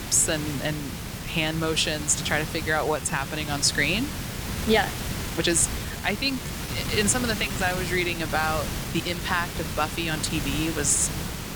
and, and, Hand motions to try to figure out what's happening on screen. Yeah. Which is, I think, in some of the things I was reading about the impact of Buffy on TV, was